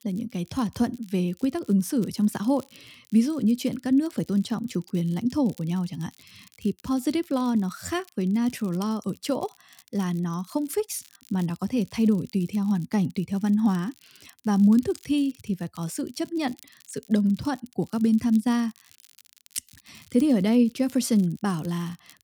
là những cái thỏa thuận về quy tắc ứng xử ở trong xã hội. Ví dụ như chuyện các nước phải tôn trọng chủ quyền lãnh thổ của nhau chẳng hạn. Thì positive law nó khác với natural law ở chỗ là nó không fix mà nó có thể thay đổi tùy theo hoàn cảnh, tùy theo văn hóa. Và muốn thực thi thì phải có sự chấp nhận, sự đồng thuận của các bên tham gia. Thế thì ở đây Jefferson bảo là